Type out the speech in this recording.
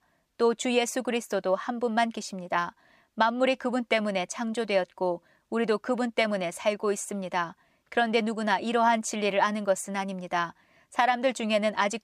또주 예수 그리스도도 한 분만 계십니다. 만물이 그분 때문에 창조되었고 우리도 그분 때문에 살고 있습니다. 그런데 누구나 이러한 진리를 아는 것은 아닙니다. 사람들 중에는